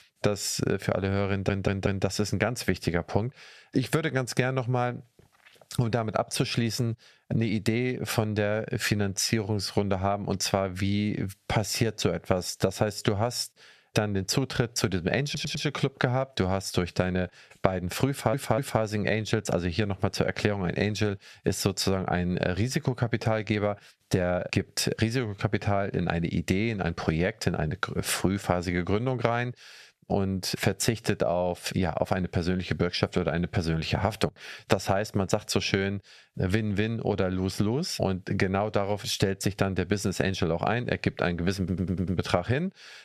das für alle Hörerinnen, das ist ein ganz wichtiger Punkt, ich würde ganz gerne nochmal, um damit abzuschließen, eine Idee von der Finanzierungsrunde haben. Und zwar, wie passiert so etwas? Das heißt, du hast dann den Zutritt zu diesem Angel-Club gehabt. Du hast durch deine beiden frühphasigen Angels, also hier nochmal zur Erklärung, ein Angel ist sozusagen ein Risikokapitalgeber, der gibt Risikokapital in eine Idee, in ein Projekt, in eine frühphasige Gründung rein und verzichtet auf ja auf eine persönliche Bürgschaft oder eine persönliche Haftung. Das heißt, man sagt so schön Win-Win oder Los-Los und genau darauf stellt sich dann der Business Angel auch ein. Er gibt einen gewissen Betrag hin.